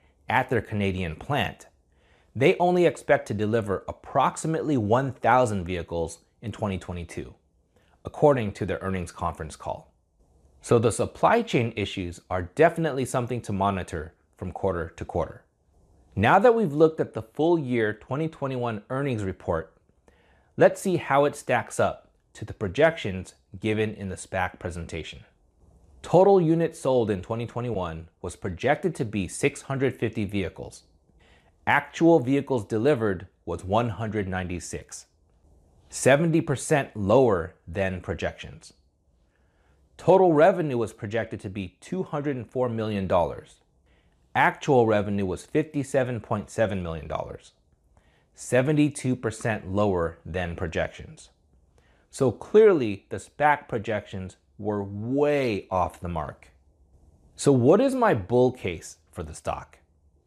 at their Canadian plant, they only expect to deliver approximately 1,000 vehicles in 2022, according to their earnings conference call. So, the supply chain issues are definitely something to monitor from quarter to quarter. Now that we've looked at the full year 2021 earnings report, let's see how it stacks up to the projections given in the SPAC presentation. Total units sold in 2021 was projected to be 650 vehicles. Actual vehicles delivered was 196, 70% lower than projections. Total revenue was projected to be $204 million. Actual revenue was $57.7 million, 72% lower than projections. So clearly, the SPAC projections were way off the mark. So, what is my bull case for the stock?